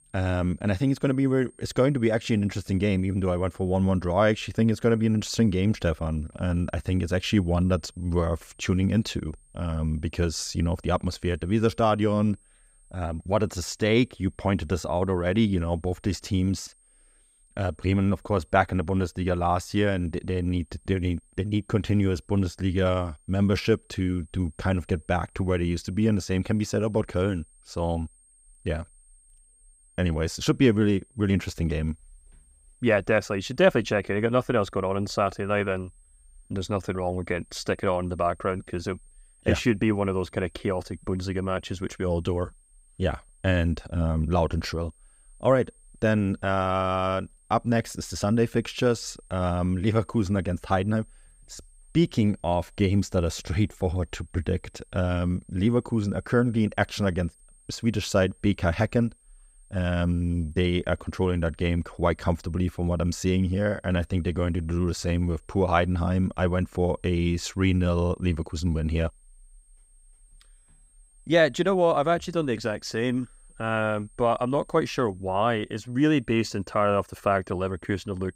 Um, and I think it's going to be very, it's going to be actually an interesting game. Even though I went for one-one draw, I actually think it's going to be an interesting game, Stefan. And I think it's actually one that's worth tuning into um, because you know of the atmosphere at the Wieserstadion, it's um, at the stake. You pointed this out already. You know both these teams, uh, Bremen of course, back in the Bundesliga last year, and they, they need they need, they need continuous Bundesliga membership to to kind of get back to where they used to be. And the same can be said about Cologne. So yeah. Anyways, it should be a really, really interesting game. Yeah, definitely. You should definitely check it. You got nothing else going on on Saturday, then there's nothing wrong with sticking on in the background because it, yeah. it should be one of those kind of chaotic Bundesliga matches which we all adore. Yeah, and um, loud and shrill. All right, then uh, up next is the Sunday fixtures: um, Leverkusen against Heidenheim. Speaking of games that are straightforward to predict, um, Leverkusen are currently in action against Swedish side BK Häcken um they are controlling that game quite comfortably from what i'm seeing here and i think they're going to do the same with poor heidenheim i went for a three nil leverkusen win here yeah do you know what i've actually done the exact same um but i'm not quite sure why it's really based entirely off the fact that leverkusen have